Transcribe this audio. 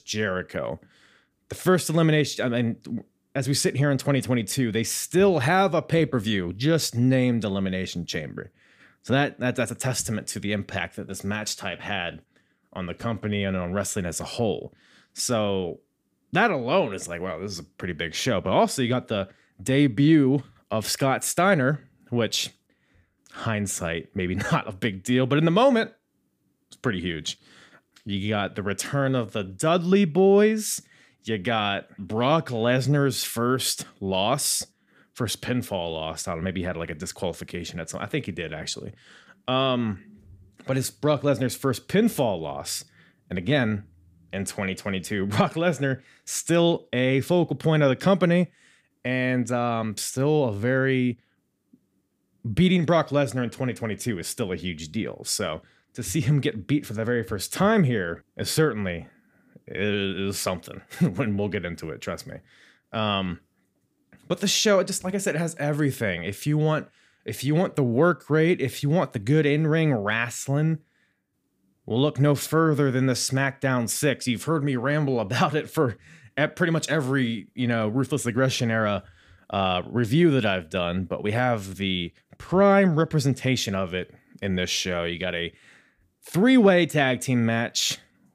Jericho. The first elimination. I mean, as we sit here in 2022, they still have a pay-per-view just named Elimination Chamber. So that, that that's a testament to the impact that this match type had on the company and on wrestling as a whole. So that alone is like wow this is a pretty big show but also you got the debut of scott steiner which hindsight maybe not a big deal but in the moment it's pretty huge you got the return of the dudley boys you got brock lesnar's first loss first pinfall loss i don't know maybe he had like a disqualification at some i think he did actually um, but it's brock lesnar's first pinfall loss and again in 2022, Brock Lesnar, still a focal point of the company and um, still a very beating Brock Lesnar in 2022 is still a huge deal. So to see him get beat for the very first time here is certainly is something when we'll get into it. Trust me. Um, but the show, just like I said, it has everything. If you want if you want the work rate, if you want the good in-ring wrestling, We'll look no further than the SmackDown Six. You've heard me ramble about it for at pretty much every you know Ruthless Aggression era uh, review that I've done, but we have the prime representation of it in this show. You got a three-way tag team match